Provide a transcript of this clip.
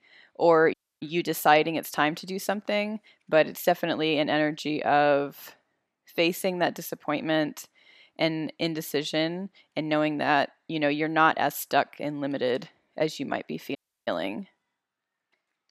or you deciding it's time to do something, but it's definitely an energy of facing that disappointment and indecision and knowing that, you know, you're not as stuck and limited as you might be feeling.